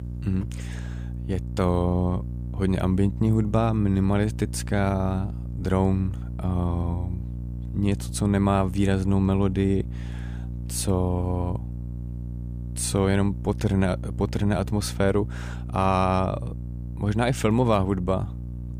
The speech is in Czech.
Je to hodně ambientní hudba, minimalistická, drone uh, něco, co nemá výraznou melodii, co, co jenom potrhne atmosféru a možná i filmová hudba.